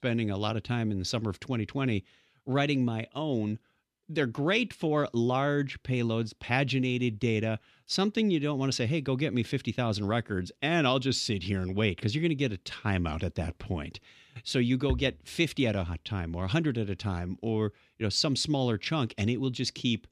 a lot of time in the summer of 2020 writing my own. They're great for large payloads, paginated data. Something you don't want to say, "Hey, go get me 50,000 records," and I'll just sit here and wait because you're going to get a timeout at that point. So you go get 50 at a time, or 100 at a time, or you know some smaller chunk, and it will just keep